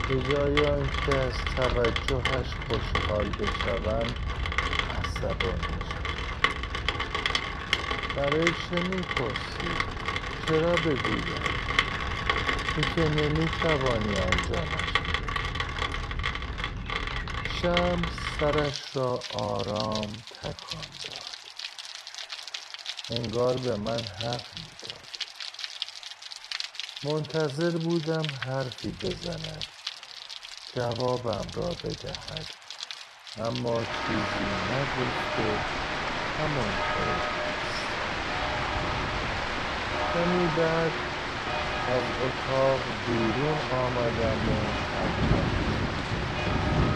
به جای آنکه از توجهش خوشحال بشوم عصبانی شدم برای چه می پرسی؟ چرا بگویم تو که نمی توانی انجامش بدهی شم سرش را آرام تکان داد انگار به من حق میداد منتظر بودم حرفی بزند جوابم را بدهد اما چیزی نگفت و همانطور ایستاد کمی بعد از اتاق بیرون آمدم و تنهایشان گذاشتم